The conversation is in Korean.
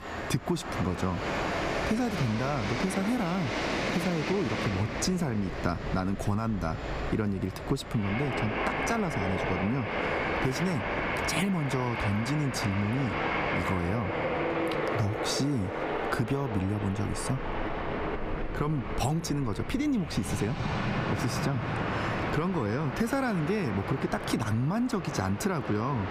듣고 싶은 거죠. 퇴사해도 된다. 너 퇴사해라. 퇴사해도 이렇게 멋진 삶이 있다. 나는 권한다. 이런 얘기를 듣고 싶은 건데 전딱 잘라서 안 해주거든요. 대신에 제일 먼저 던지는 질문이 이거예요. 너 혹시 급여 밀려본 적 있어? 그럼 벙 찌는 거죠 피디님 혹시 있으세요 없으시죠 그런 거예요 퇴사라는 게뭐 그렇게 딱히 낭만적이지 않더라고요